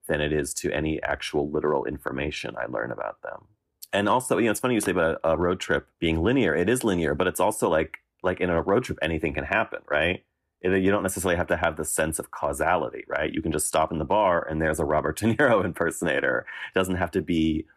than it is to any actual literal information I learn about them. And also, you know, it's funny you say about a road trip being linear. It is linear, but it's also like like in a road trip, anything can happen, right? You don't necessarily have to have the sense of causality, right? You can just stop in the bar and there's a Robert De Niro impersonator. It doesn't have to be